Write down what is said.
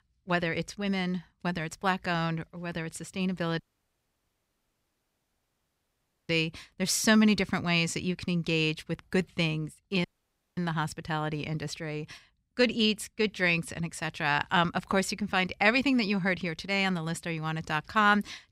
whether it's women whether it's black owned or whether it's sustainability there's so many different ways that you can engage with good things in the hospitality industry Good eats, good drinks, and et cetera. Um, of course, you can find everything that you heard here today on the com.